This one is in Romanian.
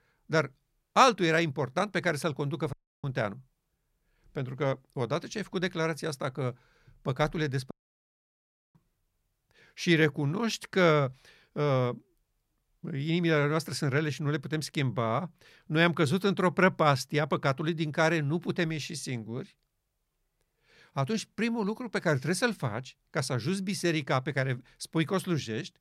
Dar altul era important pe care să-l conducă fratele Munteanu. Pentru că odată ce ai făcut declarația asta că păcatul e despărțirea și recunoști că uh, inimile noastre sunt rele și nu le putem schimba, noi am căzut într-o prăpastie a păcatului din care nu putem ieși singuri, atunci primul lucru pe care trebuie să-l faci ca să ajuți biserica pe care spui că o slujești,